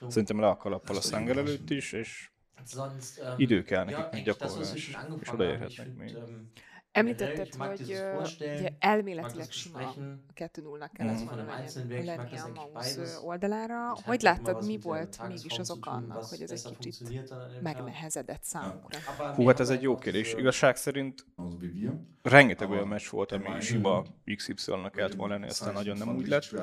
szerintem le a a szengel is, és idő kell nekik meg gyakorlás, és odaérhetnek még. Említetted, hogy ugye elméletileg sima a 2 0 kellett mm. volna lennie a mouse oldalára. Hogy láttad, mi volt mégis az oka annak, hogy ez egy kicsit megnehezedett számukra? Hú, hát ez egy jó kérdés. Igazság szerint rengeteg olyan meccs volt, ami sima XY-nak kellett volna lenni, aztán nagyon nem úgy